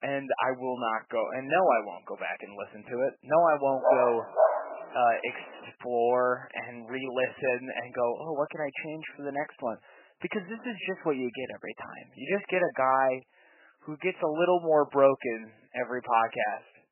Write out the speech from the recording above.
and I will not go. And no, I won't go back and listen to it. No, I won't go uh, explore and re listen and go. Oh, what can I change for the next one? because this is just what you get every time you just get a guy who gets a little more broken every podcast